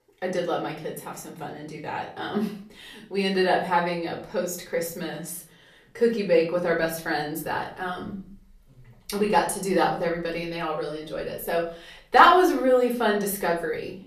i did let my kids have some fun and do that um, we ended up having a post-christmas cookie bake with our best friends that um, we got to do that with everybody and they all really enjoyed it so that was a really fun discovery